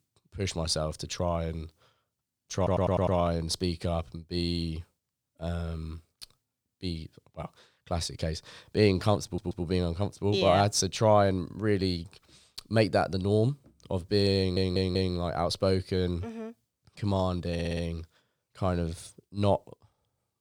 push myself to try and try and speak up and be um be well, classic case being comfortable being uncomfortable, yeah. but I had to try and really make that the norm of being like outspoken, mm-hmm. commanding, kind of not